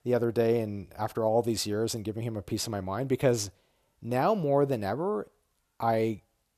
the other day and after all these years and giving him a piece of my mind because now more than ever I